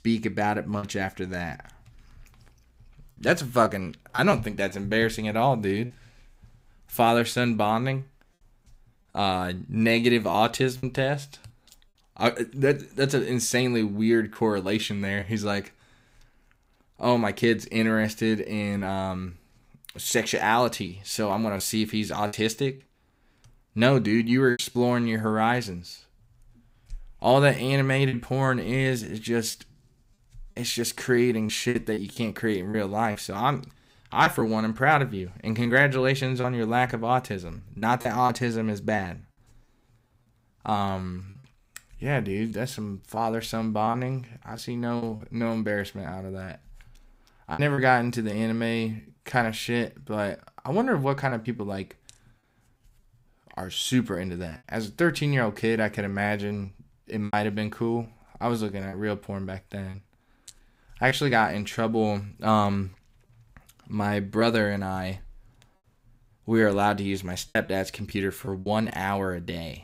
about it much after that. That's a fucking. I don't think that's embarrassing at all, dude. Father son bonding. Uh, negative autism test. Uh, that that's an insanely weird correlation. There, he's like, "Oh, my kid's interested in um, sexuality, so I'm gonna see if he's autistic." No, dude, you were exploring your horizons. All that animated porn is is just it's just creating shit that you can't create in real life. So I'm I for one am proud of you and congratulations on your lack of autism. Not that autism is bad. Um yeah, dude, that's some father-son bonding. I see no no embarrassment out of that. I never got into the anime kind of shit, but I wonder what kind of people like are super into that. As a 13-year-old kid, I can imagine it might have been cool. I was looking at real porn back then. I actually got in trouble. Um my brother and I we were allowed to use my stepdad's computer for 1 hour a day